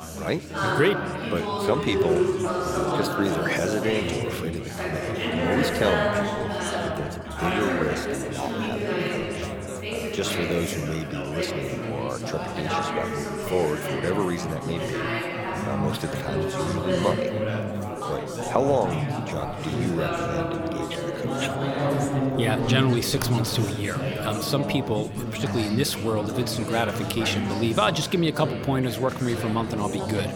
right? Agreed. But some people just are either hesitant or afraid of the commitment. I'm always telling people that there's a bigger risk in not having a coach. Uh, just for those who may be listening or are trepidatious about moving forward, for whatever reason that may be, uh, most of the time it's usually money. But how long, Chuck, do you recommend engaging a coach for? Yeah, generally six months to a year. Um, some people, particularly in this world of instant gratification, believe, oh, just give me a couple pointers, work for me for a month, and I'll be good.